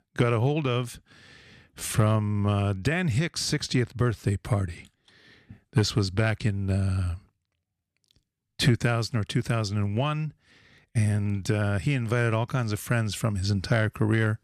uh, got a hold of from uh, Dan Hicks' 60th birthday party. This was back in uh, 2000 or 2001. And uh, he invited all kinds of friends from his entire career,